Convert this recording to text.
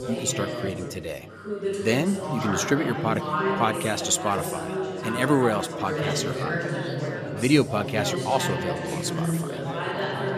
you can start creating today. Then, you can distribute your pod- podcast to Spotify, and everywhere else, podcasts are heard. Video podcasts are also available on Spotify